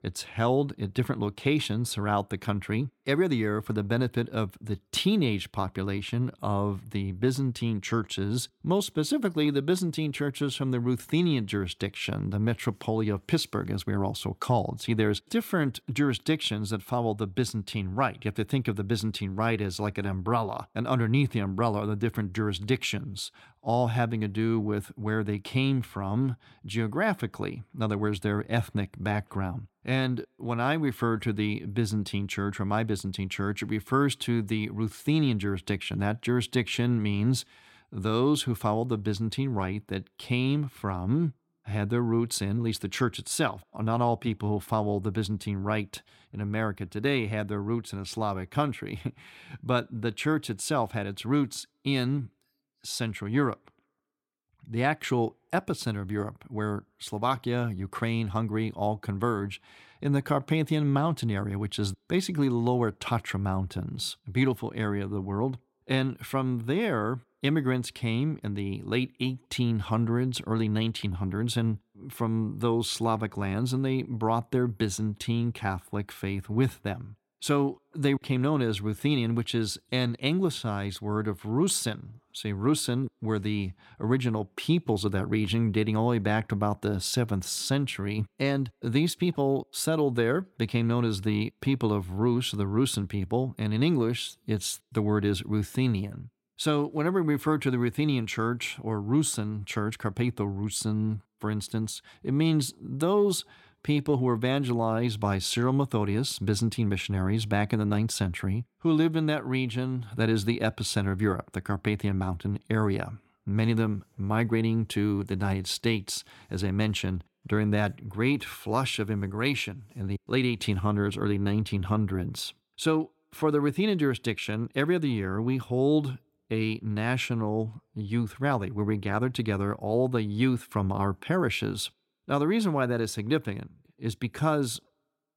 it's held at different locations throughout the country every other year for the benefit of the teenage population of the byzantine churches, most specifically the byzantine churches from the ruthenian jurisdiction, the metropolis of pittsburgh, as we're also called. see, there's different jurisdictions that follow the byzantine rite. you have to think of the byzantine rite as like an umbrella, and underneath the umbrella are the different jurisdictions, all having to do with where they came from geographically. In other words, their ethnic background. And when I refer to the Byzantine church or my Byzantine church, it refers to the Ruthenian jurisdiction. That jurisdiction means those who followed the Byzantine rite that came from, had their roots in, at least the church itself. Not all people who follow the Byzantine rite in America today had their roots in a Slavic country, but the church itself had its roots in Central Europe the actual epicenter of Europe, where Slovakia, Ukraine, Hungary all converge, in the Carpathian mountain area, which is basically lower Tatra Mountains, a beautiful area of the world. And from there immigrants came in the late eighteen hundreds, early nineteen hundreds, and from those Slavic lands, and they brought their Byzantine Catholic faith with them. So they became known as Ruthenian, which is an Anglicized word of Rusin say Rusin were the original peoples of that region dating all the way back to about the 7th century and these people settled there became known as the people of Rus the Rusin people and in English its the word is Ruthenian so whenever we refer to the Ruthenian church or Rusin church Carpatho Rusin for instance it means those people who were evangelized by Cyril Methodius, Byzantine missionaries back in the 9th century, who lived in that region that is the epicenter of Europe, the Carpathian Mountain area, many of them migrating to the United States, as I mentioned, during that great flush of immigration in the late 1800s, early 1900s. So, for the Ruthenian jurisdiction, every other year we hold a national youth rally where we gather together all the youth from our parishes, now the reason why that is significant is because